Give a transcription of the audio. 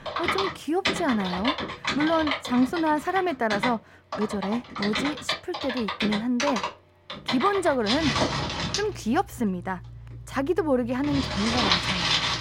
어, 좀 귀엽지 않아요? 물론, 장소나 사람에 따라서, 왜 저래? 뭐지? 싶을 때도 있기는 한데, 기본적으로는, 좀 귀엽습니다. 자기도 모르게 하는 경우가 많잖아요.